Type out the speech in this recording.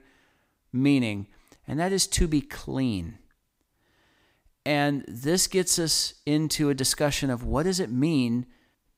meaning, and that is to be clean. And this gets us into a discussion of what does it mean